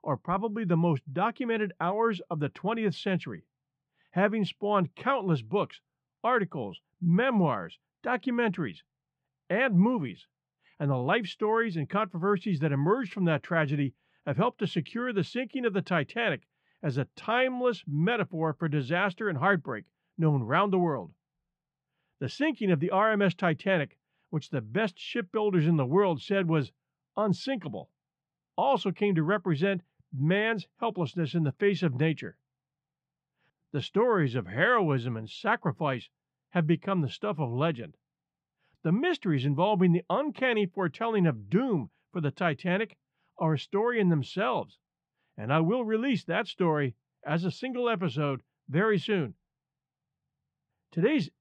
are probably the most documented hours of the 20th century having spawned countless books articles memoirs documentaries and movies and the life stories and controversies that emerged from that tragedy have helped to secure the sinking of the titanic as a timeless metaphor for disaster and heartbreak known round the world the sinking of the rms titanic which the best shipbuilders in the world said was unsinkable also came to represent Man's helplessness in the face of nature. The stories of heroism and sacrifice have become the stuff of legend. The mysteries involving the uncanny foretelling of doom for the Titanic are a story in themselves, and I will release that story as a single episode very soon. Today's